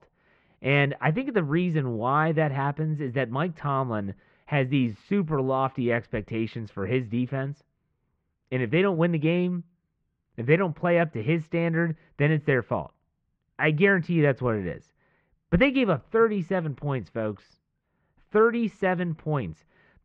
And I think the reason why that happens is that Mike Tomlin has these super lofty expectations for his defense. And if they don't win the game, if they don't play up to his standard, then it's their fault. I guarantee you that's what it is. But they gave up 37 points, folks. 37 points.